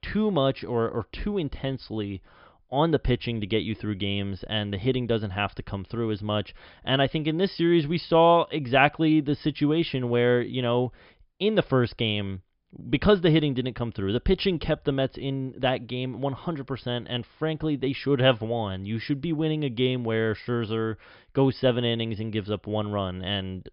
too much or or too intensely on the pitching to get you through games and the hitting doesn't have to come through as much and i think in this series we saw exactly the situation where you know in the first game because the hitting didn't come through, the pitching kept the Mets in that game 100%. And frankly, they should have won. You should be winning a game where Scherzer goes seven innings and gives up one run, and